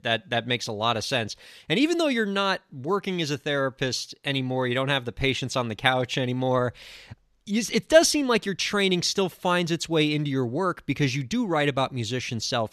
That that makes a lot of sense. And even though you're not working as a therapist anymore, you don't have the patients on the couch anymore. It does seem like your training still finds its way into your work because you do write about musician self